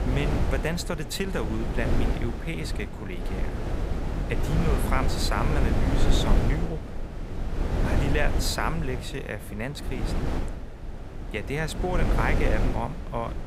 Men hvordan står det til derude blandt mine europæiske kollegaer? Er de nået frem til samme analyse som Nyrup? Har de lært samme lektie af finanskrisen? Ja, det har jeg spurgt en række af dem om, og